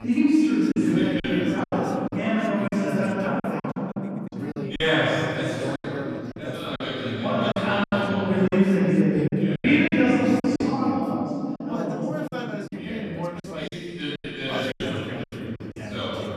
through this thing throughout is Hammond always says, "I'm never wrong." Yes, that's true. That's another good thing that one runs of the comic little movie. relief things they do. Yeah, yeah, he even does a little song almost at one point. Yeah, he's it, it, that is a good little thing here. So